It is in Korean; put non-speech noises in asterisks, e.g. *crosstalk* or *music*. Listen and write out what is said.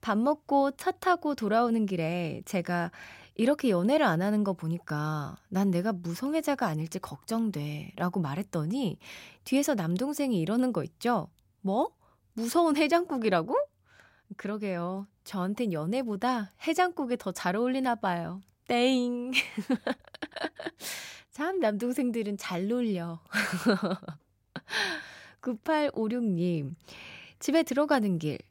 밥 먹고 차 타고 돌아오는 길에 제가 이렇게 연애를 안 하는 거 보니까 난 내가 무성애자가 아닐지 걱정돼. 라고 말했더니 뒤에서 남동생이 이러는 거 있죠? 뭐? 무서운 해장국이라고? 그러게요. 저한텐 연애보다 해장국에더잘 어울리나 봐요. 땡. *laughs* 참, 남동생들은 잘 놀려. *laughs* 9856님, 집에 들어가는 길,